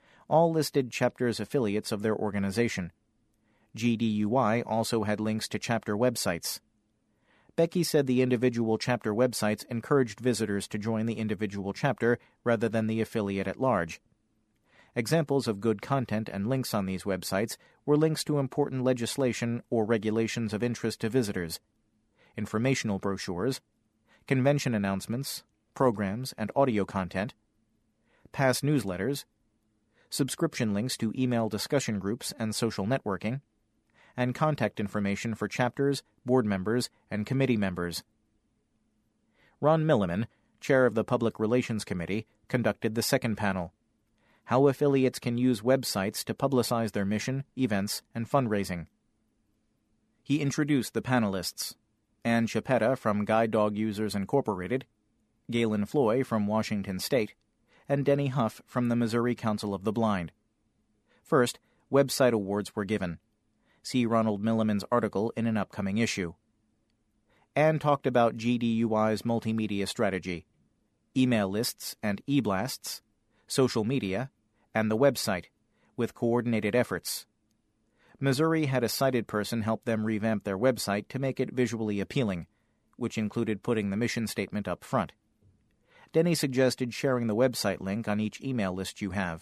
All listed chapters' affiliates of their organization. GDUI also had links to chapter websites. Becky said the individual chapter websites encouraged visitors to join the individual chapter rather than the affiliate at large. Examples of good content and links on these websites were links to important legislation or regulations of interest to visitors, informational brochures, Convention announcements, programs, and audio content, past newsletters, subscription links to email discussion groups and social networking, and contact information for chapters, board members, and committee members. Ron Milliman, chair of the Public Relations Committee, conducted the second panel How Affiliates Can Use Websites to Publicize Their Mission, Events, and Fundraising. He introduced the panelists. Anne Chapetta from Guide Dog Users Incorporated, Galen Floyd from Washington State, and Denny Huff from the Missouri Council of the Blind. First, website awards were given. See Ronald Milliman's article in an upcoming issue. Anne talked about GDUI's multimedia strategy, email lists and eblasts, social media, and the website with coordinated efforts. Missouri had a sighted person help them revamp their website to make it visually appealing, which included putting the mission statement up front. Denny suggested sharing the website link on each email list you